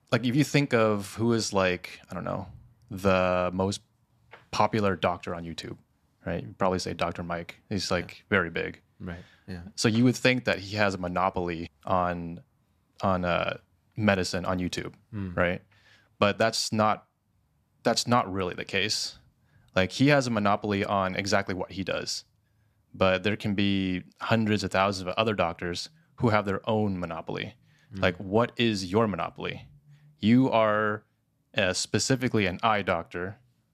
like if you think of who is like, I don't know, the most popular doctor on YouTube, right? you probably say Dr. Mike. He's yeah. like very big. Right. Yeah. So you would think that he has a monopoly on on uh medicine on YouTube, mm. right? But that's not, that's not really the case. Like he has a monopoly on exactly what he does. But there can be hundreds of thousands of other doctors who have their own monopoly. Mm-hmm. Like, what is your monopoly? You are a, specifically an eye doctor